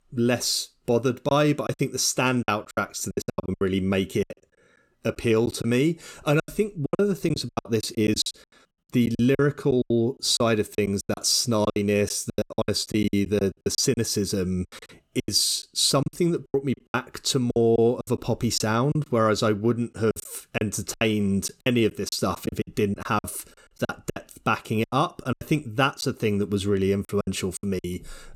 less bothered by, but I think the standout tracks to this album really make it appeal to me. And I think one of the things about this is the lyrical side of things: that snarliness, the honesty, the the cynicism. Is something that brought me back to more of a poppy sound, whereas I wouldn't have entertained any of this stuff if it didn't have that depth backing it up. And I think that's a thing that was really influential for me